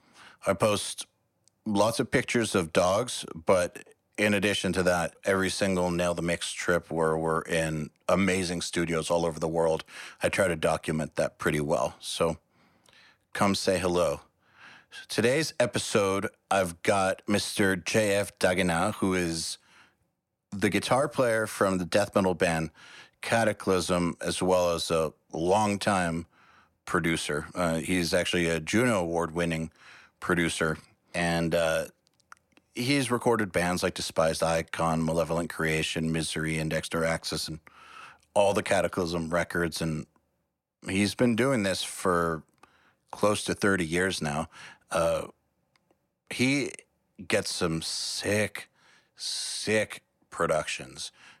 i post lots of pictures of dogs but in addition to that, every single Nail the Mix trip where we're in amazing studios all over the world, I try to document that pretty well. So come say hello. Today's episode, I've got Mr. J.F. Dagenau, who is the guitar player from the death metal band Cataclysm, as well as a longtime producer. Uh, he's actually a Juno Award winning producer. And, uh, he's recorded bands like despised icon malevolent creation misery and dexter axis and all the cataclysm records and he's been doing this for close to 30 years now uh, he gets some sick sick productions